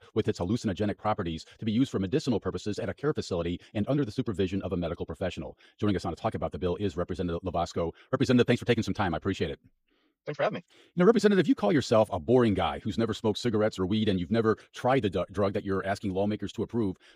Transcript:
with its hallucinogenic properties, to be used for medicinal purposes at a care facility and under the supervision of a medical professional. Joining us on a talk about the bill is Representative Lavasco. Representative, thanks for taking. Some- time. I appreciate it. Thanks for having me. You know, Representative, you call yourself a boring guy who's never smoked cigarettes or weed, and you've never tried the d- drug that you're asking lawmakers to approve.